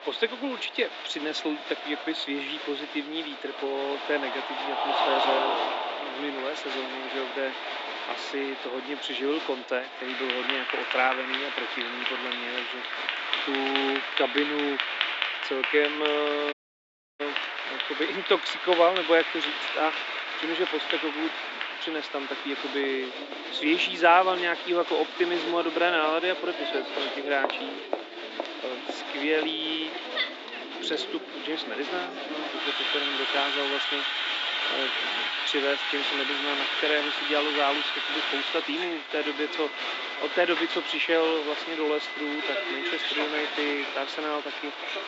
Postekoglu určitě přinesl takový svěží pozitivní vítr po té negativní atmosféře v minulé sezóně, že jo, kde asi to hodně přežil Conte, který byl hodně jako otrávený a protivný podle mě, takže tu kabinu celkem e, jakoby intoxikoval, nebo jak to říct. A přijme, že poste koglu přines tam takový jakoby svěží zával nějakého jako optimismu a dobré nálady a podepisuje se to na těch hráčích. E, skvělý přestup James Merizna, protože mm. to, to dokázal vlastně přivést Jamesa Medizna, na kterého si dělalo jako jakoby spousta týmů v té době, co, od té doby, co přišel vlastně do Lestru, tak Manchester United, Arsenal taky